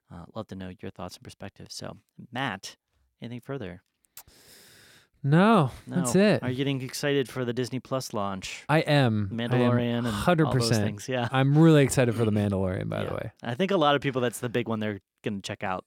Uh, love to know your thoughts and perspectives. So, Matt, anything further? No, no, that's it. Are you getting excited for the Disney Plus launch? I am. Mandalorian I am 100%. and all those things, yeah. I'm really excited for the Mandalorian, by yeah. the way. I think a lot of people, that's the big one they're going to check out